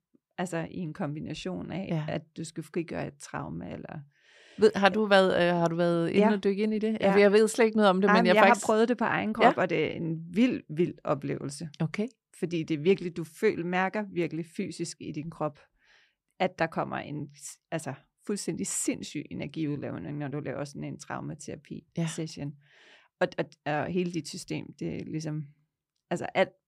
altså i en kombination af, ja. at, at du skal frigøre et trauma. Eller... Ved, har du været, øh, været ja. inde og dykke ind i det? Ja. Jeg ved slet ikke noget om det, Nej, men, men jeg har ikke... prøvet det på egen krop, ja. og det er en vild, vild oplevelse. Okay fordi det er virkelig, du føler, mærker virkelig fysisk i din krop, at der kommer en altså, fuldstændig sindssyg energiudlævning, når du laver sådan en traumaterapi-session. Ja. Og, og, og hele dit system, det er ligesom, altså alt